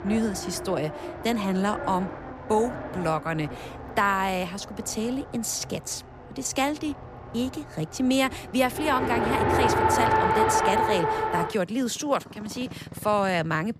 nyhedshistorie, den handler om bogbloggerne, der øh, har skulle betale en skat. Og det skal de ikke rigtig mere. Vi har flere omgange her i kreds fortalt om den skatregel, der har gjort livet surt, kan man sige, for øh, mange